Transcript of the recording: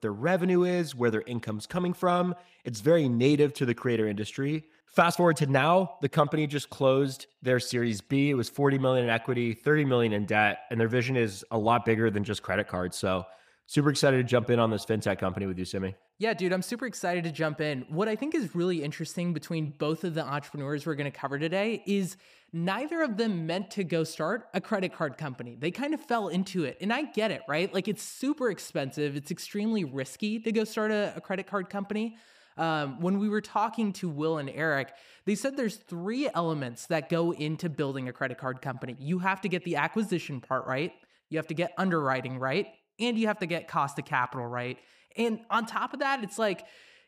their revenue is, where their income's coming from. It's very native to the creator industry. Fast forward to now, the company just closed their Series B. It was 40 million in equity, 30 million in debt, and their vision is a lot bigger than just credit cards. So Super excited to jump in on this fintech company with you, Simi. Yeah, dude, I'm super excited to jump in. What I think is really interesting between both of the entrepreneurs we're going to cover today is neither of them meant to go start a credit card company. They kind of fell into it. And I get it, right? Like it's super expensive, it's extremely risky to go start a, a credit card company. Um, when we were talking to Will and Eric, they said there's three elements that go into building a credit card company you have to get the acquisition part right, you have to get underwriting right. And you have to get cost of capital right. And on top of that, it's like